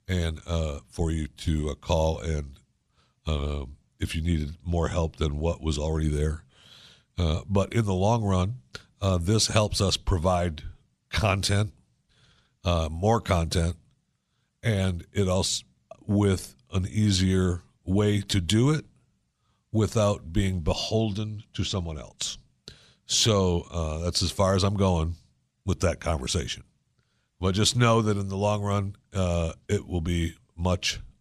And uh, for you to uh, call, and uh, if you needed more help than what was already there. Uh, but in the long run, uh, this helps us provide content, uh, more content, and it also with an easier way to do it without being beholden to someone else. So uh, that's as far as I'm going with that conversation. But just know that in the long run, uh, it will be much,